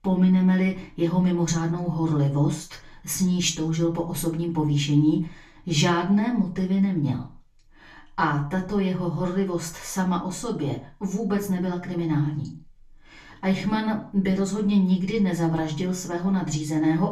Pomineme-li jeho mimořádnou horlivost, s níž toužil po osobním povýšení, žádné motivy neměl. A tato jeho horlivost sama o sobě vůbec nebyla kriminální. Eichmann by rozhodně nikdy nezavraždil svého nadřízeného,